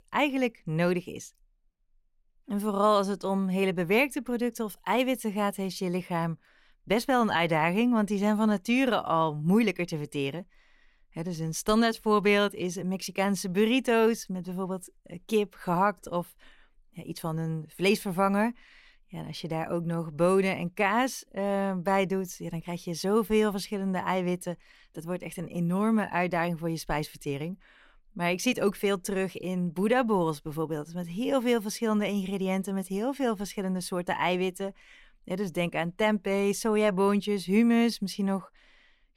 eigenlijk nodig is. En vooral als het om hele bewerkte producten of eiwitten gaat, heeft je lichaam best wel een uitdaging. Want die zijn van nature al moeilijker te verteren. Ja, dus een standaardvoorbeeld is een Mexicaanse burrito's... met bijvoorbeeld kip gehakt of ja, iets van een vleesvervanger. Ja, en als je daar ook nog bonen en kaas uh, bij doet... Ja, dan krijg je zoveel verschillende eiwitten. Dat wordt echt een enorme uitdaging voor je spijsvertering. Maar ik zie het ook veel terug in boedhaborrels bijvoorbeeld... met heel veel verschillende ingrediënten... met heel veel verschillende soorten eiwitten. Ja, dus denk aan tempeh, sojaboontjes, humus, misschien nog...